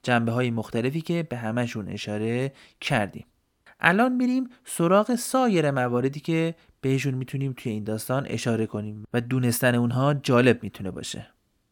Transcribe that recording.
جنبه های مختلفی که به همشون اشاره کردیم الان میریم سراغ سایر مواردی که بهشون میتونیم توی این داستان اشاره کنیم و دونستن اونها جالب میتونه باشه